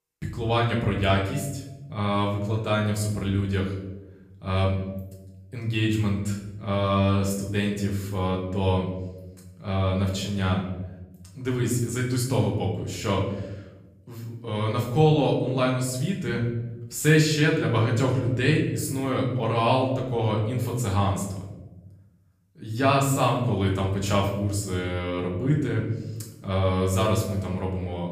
піклування про якість викладання в суперлюдях. Enгейджмент студентів до навчання. Дивись, зайду з того боку, що навколо онлайн-освіти все ще для багатьох людей існує ореал такого інфоциганства. Я сам, коли там почав курси робити, зараз ми там робимо